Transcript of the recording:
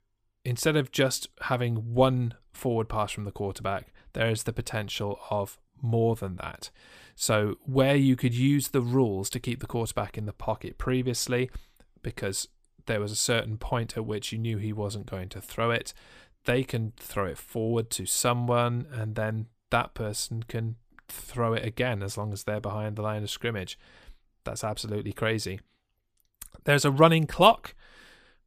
instead of just having one forward pass from the quarterback, there is the potential of more than that. So, where you could use the rules to keep the quarterback in the pocket previously, because there was a certain point at which you knew he wasn't going to throw it, they can throw it forward to someone and then that person can throw it again as long as they're behind the line of scrimmage. That's absolutely crazy. There's a running clock